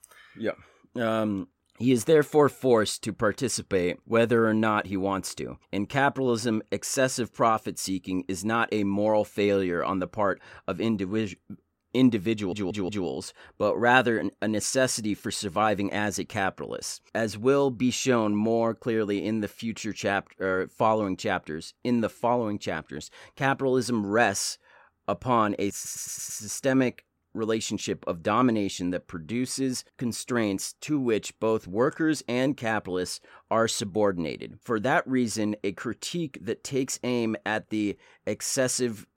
Yeah. Um, he is therefore forced to participate whether or not he wants to in capitalism excessive profit seeking is not a moral failure on the part of individu- individuals but rather a necessity for surviving as a capitalist as will be shown more clearly in the future chapter or following chapters in the following chapters capitalism rests upon a systemic Relationship of domination that produces constraints to which both workers and capitalists are subordinated. For that reason, a critique that takes aim at the excessive,